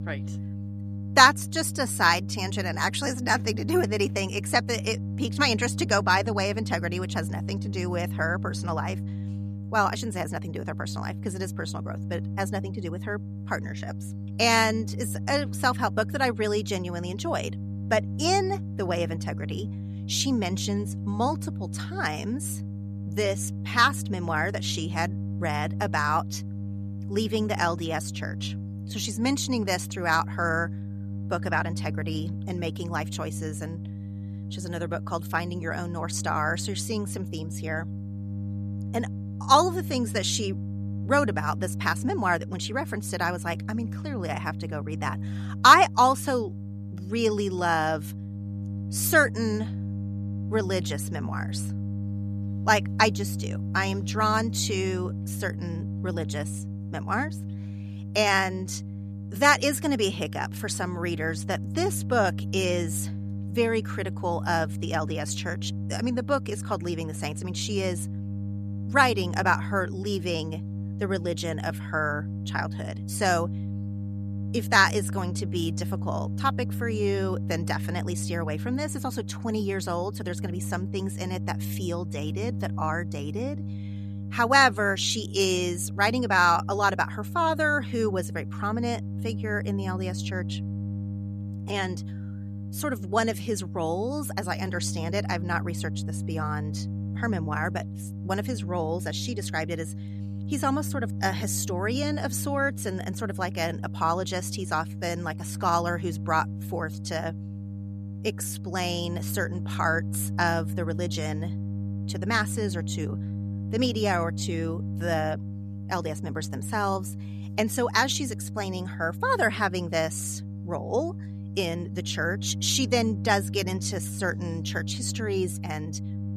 Right. That's just a side tangent and actually has nothing to do with anything except that it piqued my interest to go by the way of integrity, which has nothing to do with her personal life. Well, I shouldn't say has nothing to do with her personal life because it is personal growth, but it has nothing to do with her partnerships. And it's a self-help book that I really genuinely enjoyed but in the way of integrity she mentions multiple times this past memoir that she had read about leaving the lds church so she's mentioning this throughout her book about integrity and making life choices and she has another book called finding your own north star so you're seeing some themes here and all of the things that she wrote about this past memoir that when she referenced it i was like i mean clearly i have to go read that i also Really love certain religious memoirs. Like, I just do. I am drawn to certain religious memoirs. And that is going to be a hiccup for some readers that this book is very critical of the LDS church. I mean, the book is called Leaving the Saints. I mean, she is writing about her leaving the religion of her childhood. So, if that is going to be a difficult topic for you then definitely steer away from this it's also 20 years old so there's going to be some things in it that feel dated that are dated however she is writing about a lot about her father who was a very prominent figure in the LDS church and sort of one of his roles as i understand it i've not researched this beyond her memoir but one of his roles as she described it is He's almost sort of a historian of sorts and, and sort of like an apologist. He's often like a scholar who's brought forth to explain certain parts of the religion to the masses or to the media or to the LDS members themselves. And so, as she's explaining her father having this role in the church, she then does get into certain church histories. And